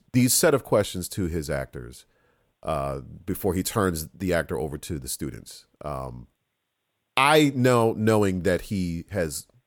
these set of questions to his actors uh, before he turns the actor over to the students. Um, I know, knowing that he has